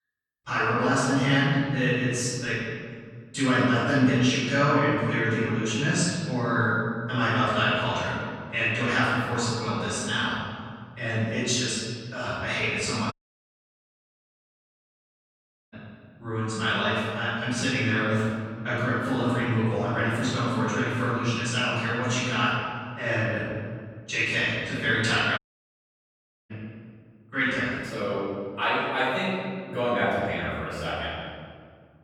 Pyroblast in hand, it, it's like do I let them get Chuko and clear the illusionist or am I about to die to Cauldra? And do I have to force of will this now? And it's just uh, I hate it so much. ruins my life. I, I'm sitting there with a grip full of removal. I'm ready for Stoneforge. Ready for Illusionist. I don't care what you got. And Jk, to Fairy Time Raveler, Great deck. So I I think going back to Painter for a second.